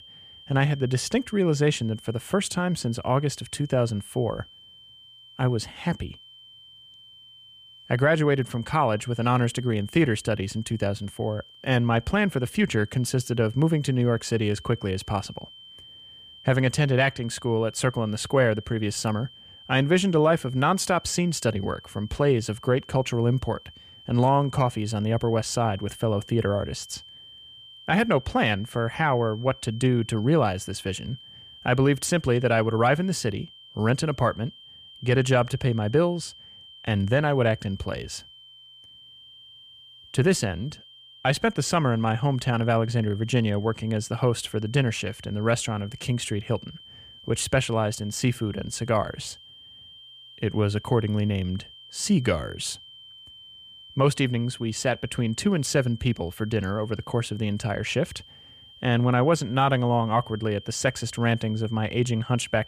and I had the distinct realization that for the first time since August of 2004, I was happy. I graduated from college with an honor's degree in theater studies in 2004, and my plan for the future consisted of moving to New York City as quickly as possible. Having attended acting school at Circle in the Square the previous summer, I envisioned a life of nonstop scene study work from plays of great cultural import and long coffees on the Upper West Side with fellow theater artists. I had no plan for how or what to do to realize this vision. I believed simply that I would arrive in the city, rent an apartment, get a job to pay my bills, and then i would act in plays to this end i spent the summer in my hometown of alexandria virginia working as the host for the dinner shift in the restaurant of the king street hilton which specialized in seafood and cigars it was accordingly named cigars most evenings we sat between 2 and 7 people for dinner over the course of the entire shift and when i wasn't nodding along awkwardly at the sexist rantings of my aging